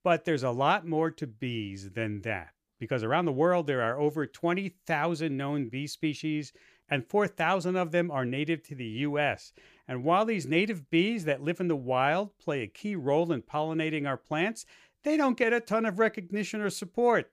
But there's a lot more to bees than that. Because around the world, there are over 20,000 known bee species, and 4,000 of them are native to the US. And while these native bees that live in the wild play a key role in pollinating our plants, they don't get a ton of recognition or support